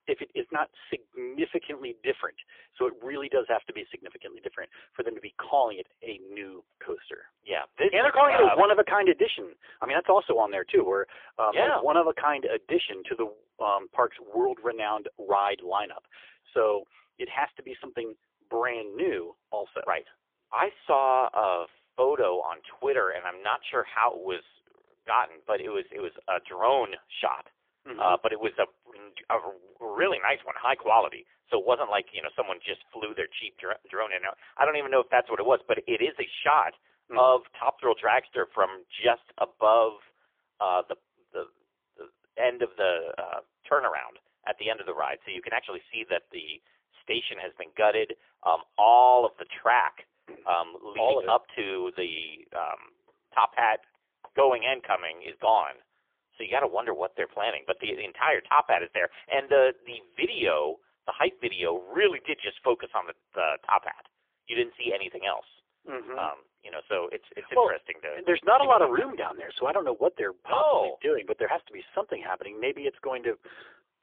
if it is not significantly different. So it really does have to be significantly different for them to be calling it a new coaster. Yeah, this and they're is, calling uh, it a one of a kind addition. I mean, that's also on there too. Where um, yeah. a one of a kind addition to the um, park's world renowned ride lineup. So it has to be something brand new, also, right? I saw a photo on Twitter and I'm not sure how it was gotten, but it was it was a drone shot. Mm-hmm. Uh, but it was a, a really nice one, high quality. So it wasn't like you know, someone just flew their cheap drone in. I don't even know if that's what it was, but it is a shot mm-hmm. of Top Thrill Dragster from just above uh, the, the, the end of the uh, turnaround at the end of the ride. So you can actually see that the station has been gutted, um, all of the track. Um leading Follow up it. to the um top hat going and coming is gone. So you gotta wonder what they're planning. But the, the entire top hat is there. And the the video, the hype video really did just focus on the, the top hat. You didn't see anything else. Mm-hmm. Um, you know, so it's it's well, interesting to there's not a lot of room happened. down there, so I don't know what they're possibly oh. doing, but there has to be something happening. Maybe it's going to